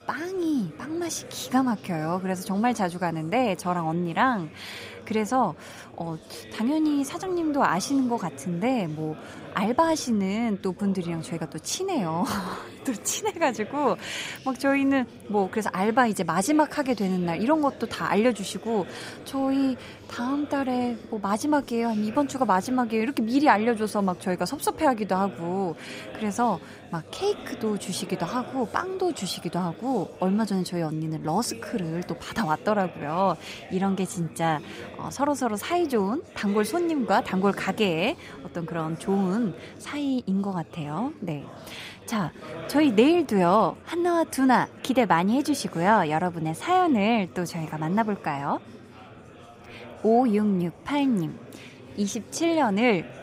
빵 맛이 기가 막혀요. 그래서 정말 자주 가는데 저랑 언니랑 그래서 어 당연히 사장님도 아시는 것 같은데 뭐 알바하시는 또 분들이랑 저희가 또 친해요. 또 친해가지고 막 저희는 뭐 그래서 알바 이제 마지막 하게 되는 날 이런 것도 다 알려주시고 저희 다음 달에 뭐 마지막이에요. 이번 주가 마지막에 이렇게 미리 알려 줘서 막 저희가 섭섭해하기도 하고 그래서 막 케이크도 주시기도 하고 빵도 주시기도 하고 얼마 전에 저희 언니는 러스크를 또 받아 왔더라고요. 이런 게 진짜 어 서로서로 사이 좋은 단골 손님과 단골 가게의 어떤 그런 좋은 사이인 거 같아요. 네. 자, 저희 내일도요. 한나와 두나 기대 많이 해 주시고요. 여러분의 사연을 또 저희가 만나 볼까요? 5668님. 27년을